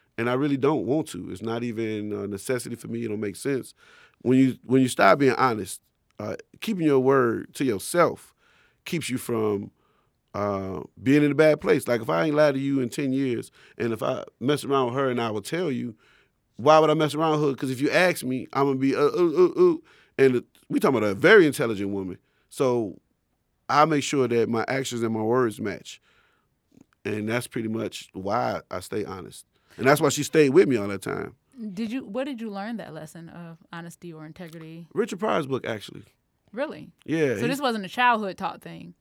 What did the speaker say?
and I really don't want to. It's not even a necessity for me. It don't make sense. When you when you start being honest. Uh, keeping your word to yourself keeps you from uh, being in a bad place. Like if I ain't lied to you in ten years, and if I mess around with her, and I will tell you, why would I mess around with her? Because if you ask me, I'm gonna be, uh, ooh, ooh, ooh. and we talking about a very intelligent woman. So I make sure that my actions and my words match, and that's pretty much why I stay honest, and that's why she stayed with me all that time. Did you? What did you learn that lesson of honesty or integrity? Richard Pryor's book, actually. Really? Yeah. So he, this wasn't a childhood taught thing.